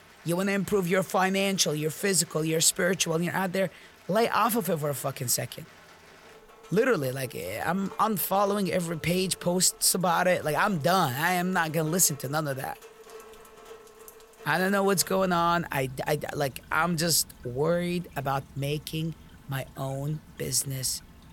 You wanna improve your financial, your physical, your spiritual, and you're out there, lay off of it for a fucking second. Literally, like I'm unfollowing every page, posts about it. Like I'm done. I am not gonna listen to none of that i don't know what's going on I, I like i'm just worried about making my own business